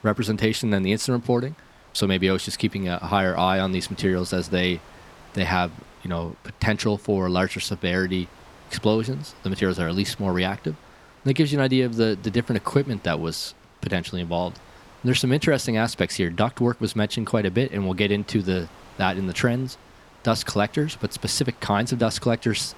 representation than the incident reporting. So maybe I was just keeping a higher eye on these materials as they they have. You know, potential for larger severity explosions. The materials are at least more reactive. And that gives you an idea of the the different equipment that was potentially involved. And there's some interesting aspects here. Duct work was mentioned quite a bit, and we'll get into the that in the trends. Dust collectors, but specific kinds of dust collectors